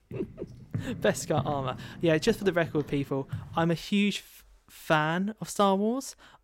Veskar armor. Yeah, just for the record, people. I'm a huge f- fan of Star Wars.